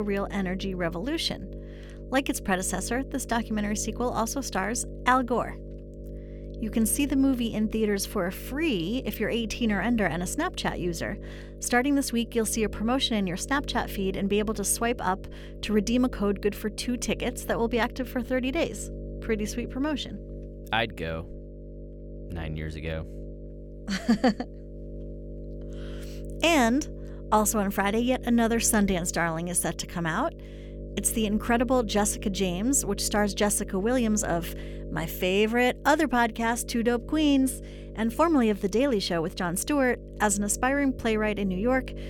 real energy revolution. Like its predecessor, this documentary sequel also stars Al Gore. You can see the movie in theaters for free if you're 18 or under and a Snapchat user. Starting this week, you'll see a promotion in your Snapchat feed and be able to swipe up to redeem a code good for two tickets that will be active for 30 days. Pretty sweet promotion. I'd go nine years ago. and also on Friday, yet another Sundance Darling is set to come out. It's the incredible Jessica James, which stars Jessica Williams of my favorite other podcast, Two Dope Queens, and formerly of The Daily Show with Jon Stewart, as an aspiring playwright in New York